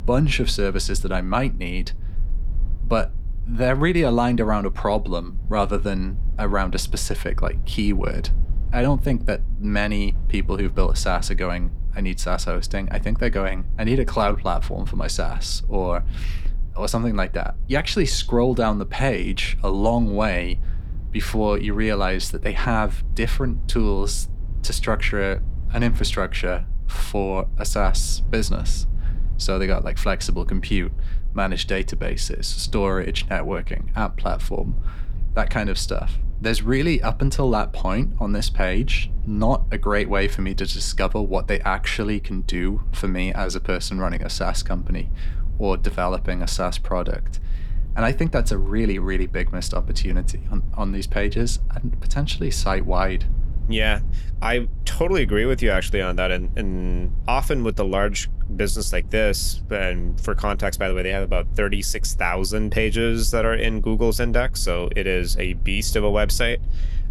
bunch of services that i might need but they're really aligned around a problem rather than around a specific like keyword i don't think that many people who've built saas are going i need saas hosting i think they're going i need a cloud platform for my saas or or something like that you actually scroll down the page a long way before you realize that they have different tools to structure it. An infrastructure for a SaaS business. So they got like flexible compute, managed databases, storage, networking, app platform, that kind of stuff. There's really, up until that point on this page, not a great way for me to discover what they actually can do for me as a person running a SaaS company or developing a SaaS product. And I think that's a really, really big missed opportunity on, on these pages and potentially site wide. Yeah, I totally agree with you actually on that. And, and often with a large business like this, and for context, by the way, they have about thirty six thousand pages that are in Google's index, so it is a beast of a website.